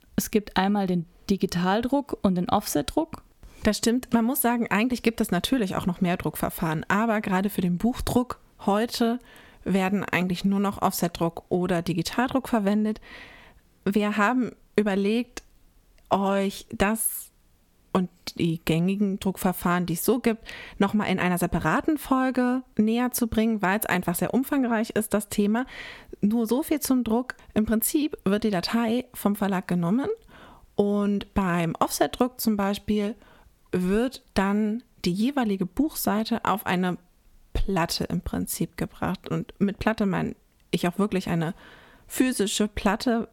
Es gibt einmal den Digitaldruck und den Offsetdruck. Das stimmt, man muss sagen, eigentlich gibt es natürlich auch noch mehr Druckverfahren, aber gerade für den Buchdruck heute werden eigentlich nur noch Offsetdruck oder Digitaldruck verwendet. Wir haben überlegt, euch das und die gängigen Druckverfahren, die es so gibt, nochmal in einer separaten Folge näher zu bringen, weil es einfach sehr umfangreich ist, das Thema. Nur so viel zum Druck. Im Prinzip wird die Datei vom Verlag genommen und beim Offset-Druck zum Beispiel wird dann die jeweilige Buchseite auf eine Platte im Prinzip gebracht. Und mit Platte meine ich auch wirklich eine physische Platte.